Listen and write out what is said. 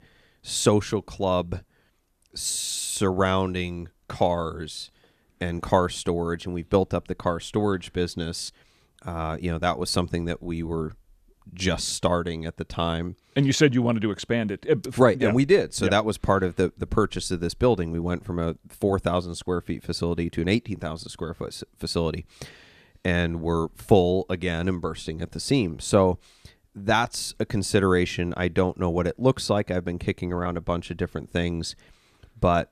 social club surrounding cars and car storage and we built up the car storage business uh you know that was something that we were just starting at the time and you said you wanted to expand it right yeah. and we did so yeah. that was part of the, the purchase of this building we went from a 4000 square feet facility to an 18000 square foot facility and we're full again and bursting at the seams so that's a consideration i don't know what it looks like i've been kicking around a bunch of different things but